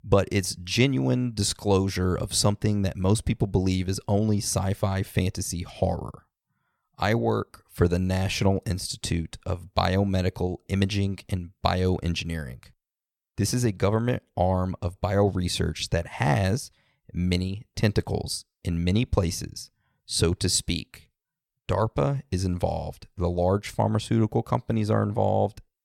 but it's genuine disclosure of something that most people believe is only sci fi fantasy horror. I work for the National Institute of Biomedical Imaging and Bioengineering. This is a government arm of bio research that has. Many tentacles in many places, so to speak. DARPA is involved. the large pharmaceutical companies are involved,